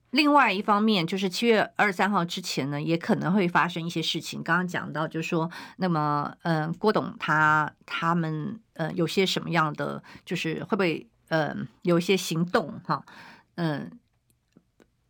另外一方面，就是七月二十三号之前呢，也可能会发生一些事情。刚刚讲到，就是说，那么，嗯、呃，郭董他他们。呃，有些什么样的，就是会不会呃，有一些行动哈？嗯